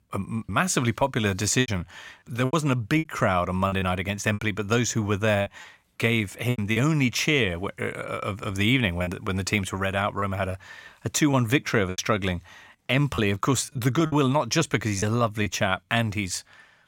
a massively popular decision. There wasn't a big crowd on Monday night against Empoli, but those who were there. Gave him the only cheer of, of the evening when the, when the teams were read out. Roma had a, a 2 1 victory over struggling Empoli. Of course, the goodwill, not just because he's a lovely chap and he's